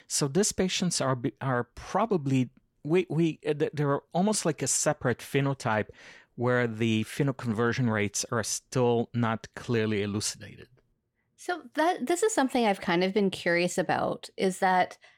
So these patients are are probably we we they're almost like a separate phenotype. Where the phenoconversion conversion rates are still not clearly elucidated. So that this is something I've kind of been curious about is that